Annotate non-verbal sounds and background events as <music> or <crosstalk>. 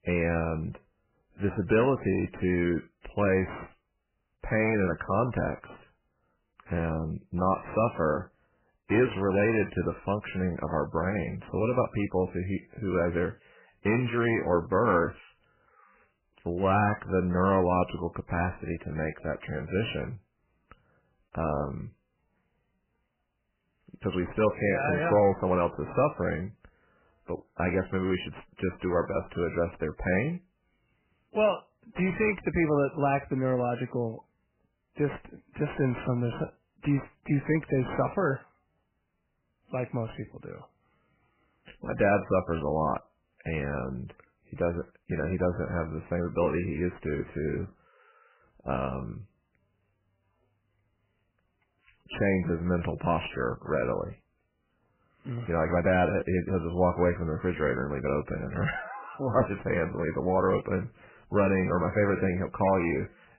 And this ability to place pain in a context and not suffer is related to the functioning of our brain. So, what about people who either injury or birth lack the neurological capacity to make that transition? Um, because we still can't yeah, control someone else's suffering. But I guess maybe we should just do our best to address their pain. Well, do you think the people that lack the neurological dist- distance from their su- do you th- do you think they suffer like most people do? My dad suffers a lot, and he doesn't. You know, he doesn't have the same ability he used to to um, change his mental posture readily. You know, like my dad, he'll just walk away from the refrigerator and leave it open, or <laughs> wash his hands and leave the water open, running. Or my favorite thing, he'll call you